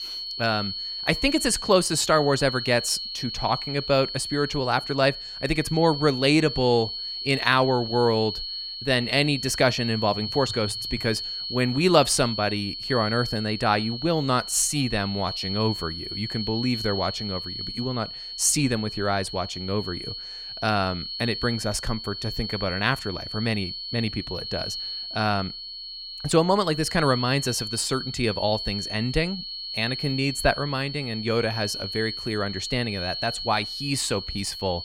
um, i think it's as close as star wars ever gets to talking about a spiritual afterlife i think it's more relatable in our world than any discussion involving force ghosts, because when we love somebody here on earth and they die, you will not see them watching over you. You can believe they're watching over you, but you will not see them with your eyes watching over you. Um, and it brings us comfort to think about an afterlife. For many, many people it does. Um so a moment like this kind of reminds us of the certainty of all things ending. Anakin needs that reminding and Yoda has a very clear understanding of that. That's why he's so peaceful